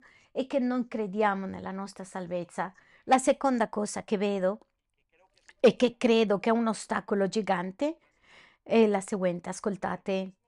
è che non crediamo nella nostra salvezza. La seconda cosa che vedo è che credo che è un ostacolo gigante. E la seguente, ascoltate,